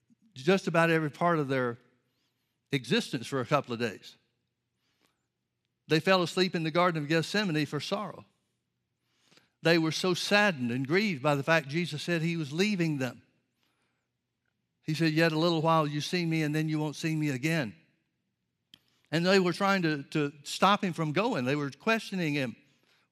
just about every part of their existence for a couple of days. They fell asleep in the Garden of Gethsemane for sorrow. They were so saddened and grieved by the fact Jesus said he was leaving them. He said, Yet a little while you see me, and then you won't see me again. And they were trying to, to stop him from going. They were questioning him